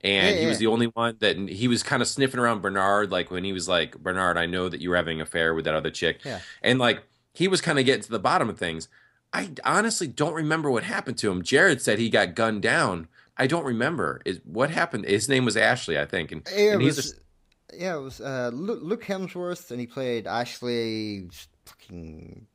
and yeah, he was yeah. the only one that he was kind of sniffing around Bernard like when he was like, Bernard, I know that you were having an affair with that other chick. Yeah. And like he was kind of getting to the bottom of things. I honestly don't remember what happened to him. Jared said he got gunned down. I don't remember it, what happened. His name was Ashley, I think. And, yeah, and he's it was, a sh- yeah, it was uh, L- Luke Hemsworth, and he played Ashley fucking